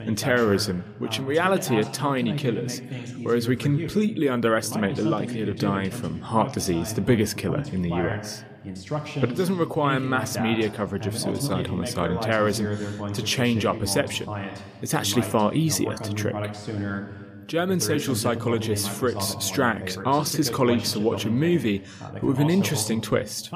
and terrorism, which in reality are tiny killers, whereas we completely underestimate the likelihood of dying from heart disease, the biggest killer in the US. But it doesn't require mass media coverage of suicide, homicide, and terrorism to change our perception. It's actually far easier to trick. German social psychologist Fritz Strax asked his colleagues to watch a movie, but with an interesting twist.